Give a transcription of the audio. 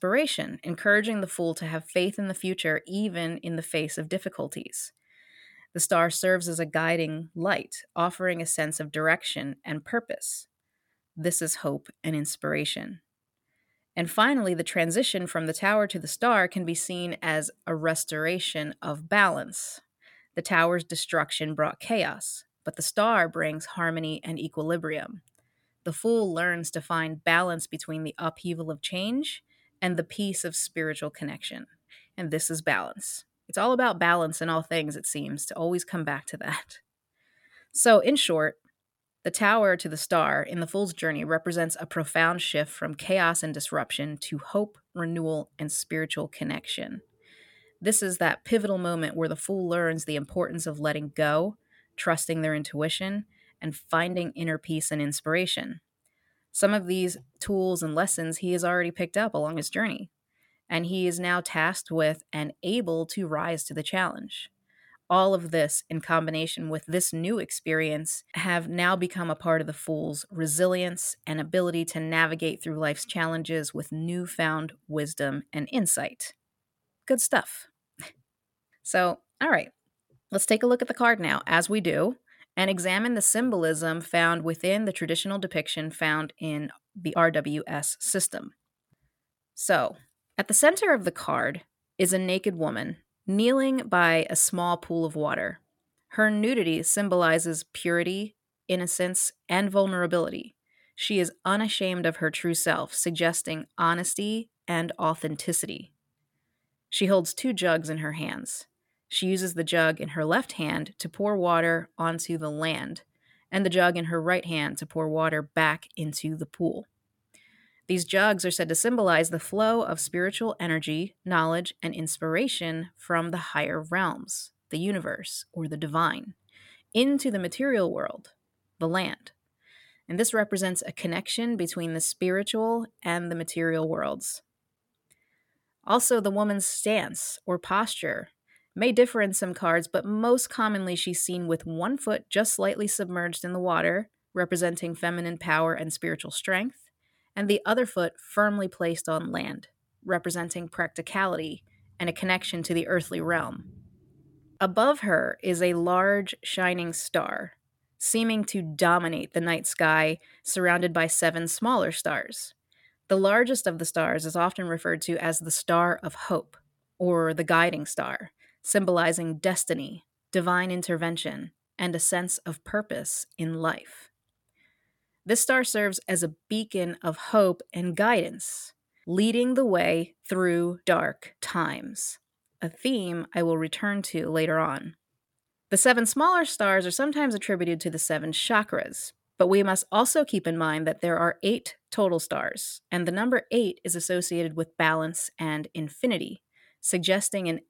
encouraging the fool to have faith in the future even in the face of difficulties. The star serves as a guiding light, offering a sense of direction and purpose. This is hope and inspiration. And finally, the transition from the tower to the star can be seen as a restoration of balance. The tower's destruction brought chaos, but the star brings harmony and equilibrium. The fool learns to find balance between the upheaval of change and the peace of spiritual connection. And this is balance. It's all about balance in all things, it seems, to always come back to that. So, in short, the tower to the star in the Fool's journey represents a profound shift from chaos and disruption to hope, renewal, and spiritual connection. This is that pivotal moment where the Fool learns the importance of letting go, trusting their intuition, and finding inner peace and inspiration. Some of these tools and lessons he has already picked up along his journey, and he is now tasked with and able to rise to the challenge. All of this in combination with this new experience have now become a part of the fool's resilience and ability to navigate through life's challenges with newfound wisdom and insight. Good stuff. So, all right, let's take a look at the card now as we do and examine the symbolism found within the traditional depiction found in the RWS system. So, at the center of the card is a naked woman. Kneeling by a small pool of water. Her nudity symbolizes purity, innocence, and vulnerability. She is unashamed of her true self, suggesting honesty and authenticity. She holds two jugs in her hands. She uses the jug in her left hand to pour water onto the land, and the jug in her right hand to pour water back into the pool. These jugs are said to symbolize the flow of spiritual energy, knowledge, and inspiration from the higher realms, the universe, or the divine, into the material world, the land. And this represents a connection between the spiritual and the material worlds. Also, the woman's stance or posture may differ in some cards, but most commonly she's seen with one foot just slightly submerged in the water, representing feminine power and spiritual strength. And the other foot firmly placed on land, representing practicality and a connection to the earthly realm. Above her is a large, shining star, seeming to dominate the night sky, surrounded by seven smaller stars. The largest of the stars is often referred to as the Star of Hope, or the Guiding Star, symbolizing destiny, divine intervention, and a sense of purpose in life. This star serves as a beacon of hope and guidance, leading the way through dark times, a theme I will return to later on. The seven smaller stars are sometimes attributed to the seven chakras, but we must also keep in mind that there are eight total stars, and the number eight is associated with balance and infinity, suggesting an